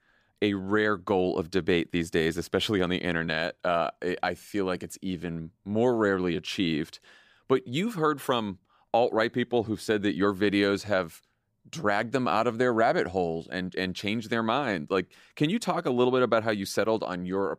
a rare goal of debate these days, especially on the internet. Uh, I feel like it's even more rarely achieved. But you've heard from alt right people who've said that your videos have dragged them out of their rabbit holes and, and changed their mind. Like, can you talk a little bit about how you settled on your